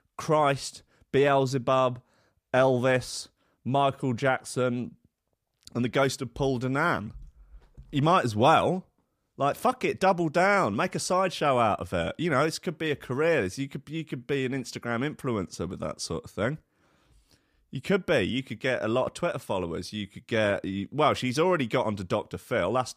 Christ, Beelzebub, Elvis, Michael Jackson and the ghost of Paul Danan? You might as well. Like fuck it double down make a sideshow out of it you know this could be a career you could you could be an Instagram influencer with that sort of thing you could be you could get a lot of Twitter followers you could get well she's already got onto dr Phil that's